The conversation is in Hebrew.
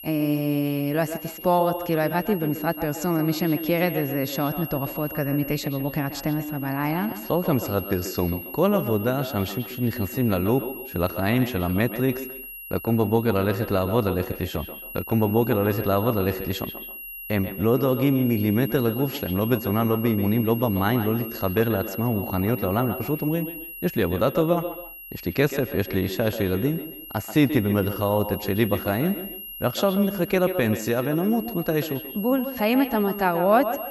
לא עשיתי ספורט, כאילו, הבאתי במשרד פרסום, ומי שמכיר את זה, זה שעות מטורפות, כזה מ-9 בבוקר עד 12 בלילה. ספורט במשרד פרסום. כל עבודה שאנשים פשוט נכנסים ללופ של החיים, של המטריקס, לקום בבוקר ללכת לעבוד, ללכת לישון. לקום בבוקר ללכת לעבוד, ללכת לישון. הם לא דואגים מילימטר לגוף שלהם, לא בתזונה, לא באימונים, לא במיינד, לא להתחבר לעצמם, רוחניות לעולם, הם פשוט אומרים, יש לי עבודה טובה, יש לי עשיתי במרכאות את שלי בחיים, ועכשיו נחכה לפנסיה ונמות מתישהו. בול. חיים את המטרות